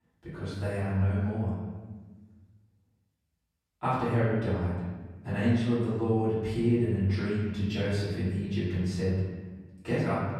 because they are no more. After Herod died, an angel of the Lord appeared in a dream to Joseph in Egypt and said, Get up,